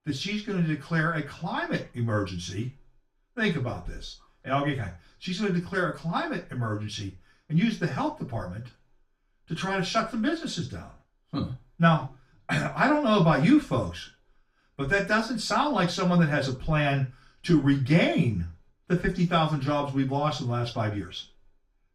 that she's going to declare a climate emergency. Think about this. She's going to declare a climate emergency and use the health department to try to shut some businesses down. Huh. Now, I don't know about you folks, but that doesn't sound like someone that has a plan to regain the 50,000 jobs we've lost in the last five years.